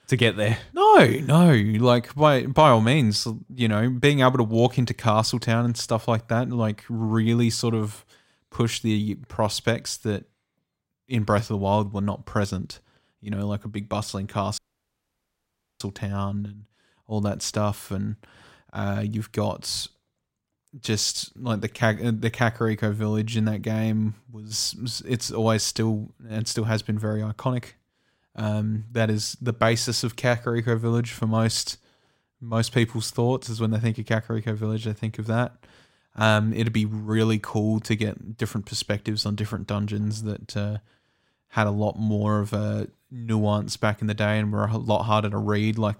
To get there, no, no, like by by all means, you know, being able to walk into Castletown and stuff like that, like really sort of push the prospects that in Breath of the Wild were not present, you know, like a big bustling Castle Town and all that stuff, and uh, you've got just like the Kak- the Kakariko Village in that game was, was it's always still and still has been very iconic. Um, that is the basis of Kakariko Village for most most people's thoughts. Is when they think of Kakariko Village, they think of that. Um, it'd be really cool to get different perspectives on different dungeons that uh, had a lot more of a nuance back in the day and were a lot harder to read,